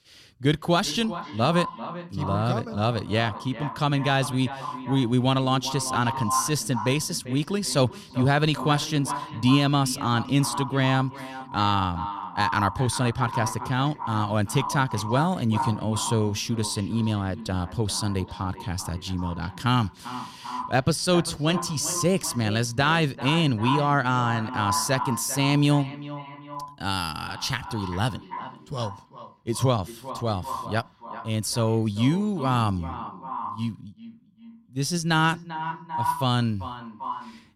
good question love it keep love it love it yeah keep them coming guys we we, we want to launch this on a consistent basis weekly so if you have any questions dm us on instagram um, at, on our post sunday podcast account uh, or on tiktok as well and you can also shoot us an email at uh, postsundaypodcast gmail.com Episode twenty-six, man. Let's dive in. We are on uh second Samuel uh chapter eleven. Twelve. It's Twelve. Twelve. Yep. And so you um you this is not a fun,